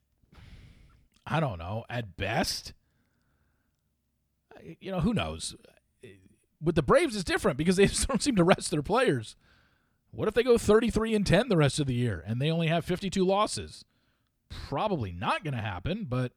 I don't know. At best, you know who knows but the braves is different because they just don't seem to rest their players what if they go 33 and 10 the rest of the year and they only have 52 losses probably not gonna happen but